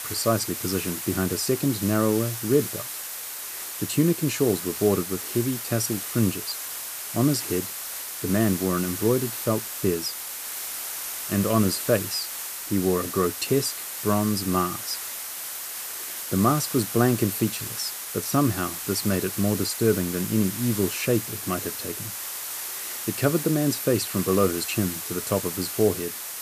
precisely positioned behind a second, narrower, red belt. the tunic and shawls were bordered with heavy, tasselled fringes. on his head, the man wore an embroidered felt fez. and on his face, he wore a grotesque bronze mask. The mask was blank and featureless, but somehow this made it more disturbing than any evil shape it might have taken. It covered the man's face from below his chin to the top of his forehead,